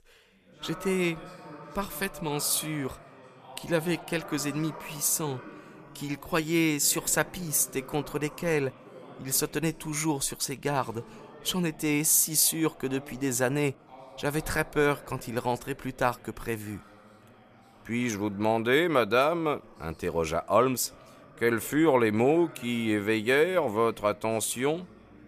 J'étais parfaitement sûr qu'il avait quelques ennemis puissants, qu'il croyait sur sa piste et contre lesquels il se tenait toujours sur ses gardes. J'en étais si sûr que depuis des années j'avais très peur quand il rentrait plus tard que prévu. Puis je vous demander, madame, interrogea Holmes, quels furent les mots qui éveillèrent votre attention?